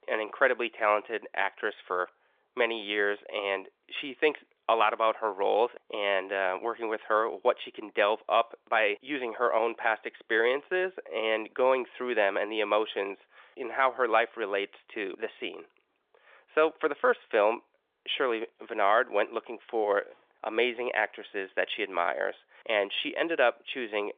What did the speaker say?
an incredibly talented actress for many years and she thinks a lot about her roles and uh, working with her what she can delve up by using her own past experiences and going through them and the emotions in how her life relates to the scene so for the first film Shirley Vinard went looking for amazing actresses that she admires, and she ended up choosing